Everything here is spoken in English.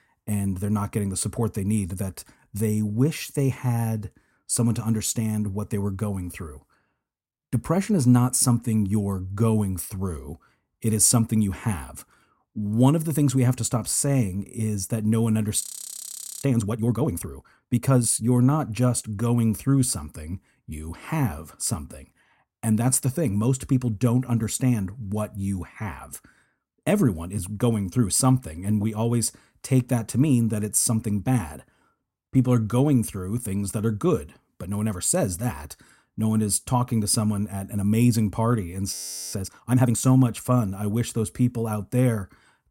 and they're not getting the support they need, that they wish they had someone to understand what they were going through. Depression is not something you're going through, it is something you have. One of the things we have to stop saying is that no one understands what you're going through because you're not just going through something, you have something. And that's the thing most people don't understand what you have. Everyone is going through something, and we always. Take that to mean that it's something bad. People are going through things that are good, but no one ever says that. No one is talking to someone at an amazing party and says, I'm having so much fun. I wish those people out there